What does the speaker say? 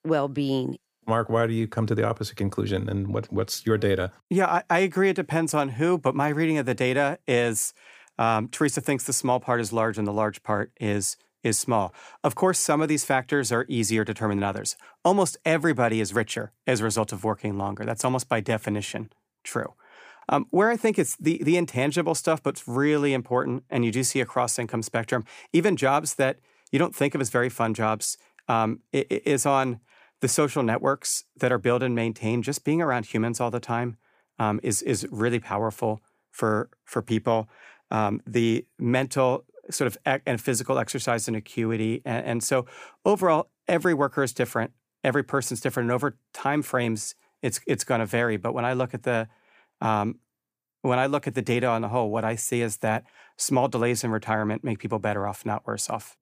well-being. Mark, why do you come to the opposite conclusion and what what's your data? Yeah, I, I agree it depends on who, but my reading of the data is um, Teresa thinks the small part is large and the large part is, is small. Of course, some of these factors are easier to determine than others. Almost everybody is richer as a result of working longer. That's almost by definition true. Um, where I think it's the the intangible stuff, but it's really important, and you do see across income spectrum. Even jobs that you don't think of as very fun jobs um, is on the social networks that are built and maintained. Just being around humans all the time um, is is really powerful for for people. Um, the mental sort of ac- and physical exercise and acuity and, and so overall every worker is different every person's different and over time frames it's it's going to vary but when i look at the um when I look at the data on the whole, what I see is that small delays in retirement make people better off, not worse off.